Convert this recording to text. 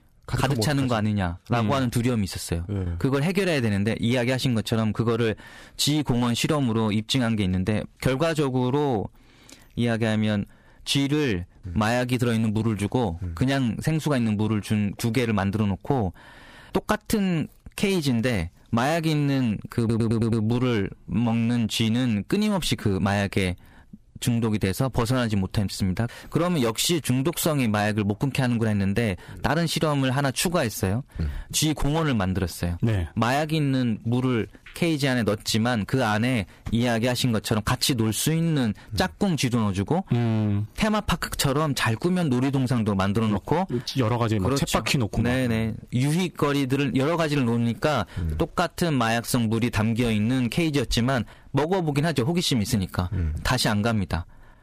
가득 차는 거 아니냐라고 하는 두려움이 있었어요. 그걸 해결해야 되는데, 이야기하신 것처럼, 그거를 지공원 실험으로 입증한 게 있는데, 결과적으로 이야기하면, 지를, 마약이 들어 있는 물을 주고 그냥 생수가 있는 물을 준두 개를 만들어 놓고 똑같은 케이지인데 마약이 있는 그 물을 먹는 쥐는 끊임없이 그 마약에 중독이 돼서 벗어나지 못했습니다. 그러면 역시 중독성이 마약을 못 끊게 하는구나 했는데 다른 실험을 하나 추가했어요. 쥐 공원을 만들었어요. 네. 마약이 있는 물을 케이지 안에 넣었지만 그 안에 이야기하신 것처럼 같이 놀수 있는 짝꿍지도 음. 넣어주고 음. 테마파크처럼 잘 꾸면 놀이동상도 만들어 놓고 여러 가지 그렇죠. 채바퀴 놓고 네네. 유익거리들을 여러 가지를 놓으니까 음. 똑같은 마약성 물이 담겨있는 케이지였지만 먹어보긴 하죠. 호기심이 있으니까. 음. 다시 안 갑니다.